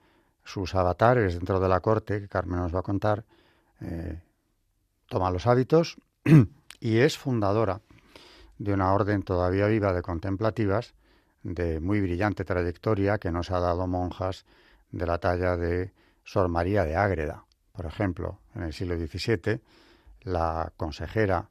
Sus avatares dentro de la corte que Carmen nos va a contar eh, toma los hábitos y es fundadora de una orden todavía viva de contemplativas de muy brillante trayectoria que nos ha dado monjas de la talla de Sor María de Ágreda, por ejemplo, en el siglo XVII, la consejera